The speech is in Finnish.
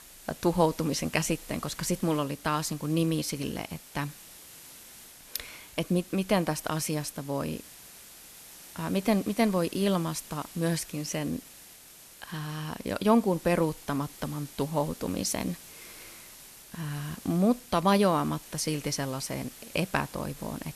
tuhoutumisen käsitteen, koska sitten mulla oli taas nimi sille, että, että mi, miten tästä asiasta voi... Ää, miten, miten, voi ilmaista myöskin sen jonkun peruuttamattoman tuhoutumisen, mutta vajoamatta silti sellaiseen epätoivoon,